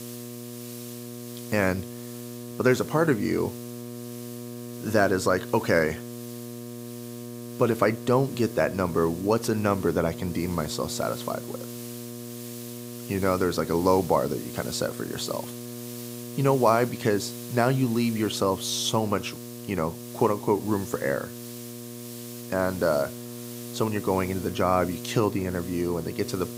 And but there's a part of you that is like, okay. But if I don't get that number, what's a number that I can deem myself satisfied with? You know, there's like a low bar that you kind of set for yourself. You know why? Because now you leave yourself so much, you know, quote unquote, room for error. And uh, so when you're going into the job, you kill the interview and they get to the,